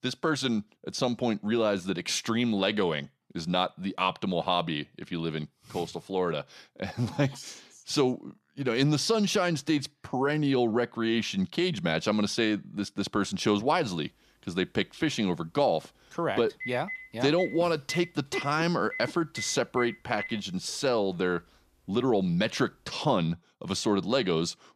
this person at some point realized that extreme Legoing is not the optimal hobby if you live in coastal Florida. And, like, so. You know, in the Sunshine State's perennial recreation cage match, I'm going to say this this person chose wisely because they picked fishing over golf. Correct, but yeah, yeah. they don't want to take the time or effort to separate, package, and sell their literal metric ton of assorted Legos,